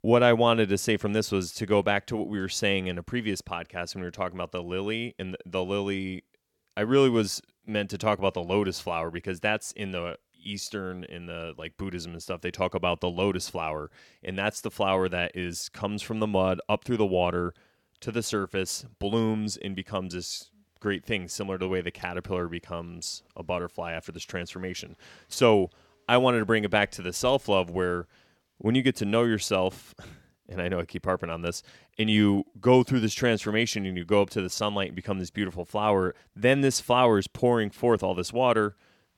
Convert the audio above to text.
what I wanted to say from this was to go back to what we were saying in a previous podcast when we were talking about the lily and the, the lily I really was meant to talk about the lotus flower because that's in the eastern in the like Buddhism and stuff they talk about the lotus flower and that's the flower that is comes from the mud up through the water to the surface blooms and becomes this great thing similar to the way the caterpillar becomes a butterfly after this transformation. So I wanted to bring it back to the self-love where when you get to know yourself, and I know I keep harping on this, and you go through this transformation and you go up to the sunlight and become this beautiful flower, then this flower is pouring forth all this water